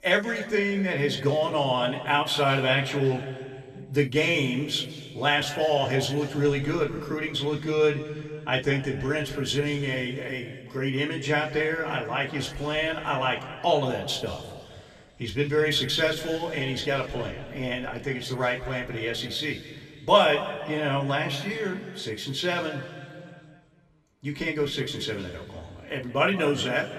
everything that has gone on outside of actual the games last fall has looked really good recruitings look good i think that brent's presenting a, a great image out there. i like his plan. i like all of that stuff. he's been very successful and he's got a plan and i think it's the right plan for the sec. but, you know, last year, six and seven, you can't go six and seven at oklahoma. everybody knows that,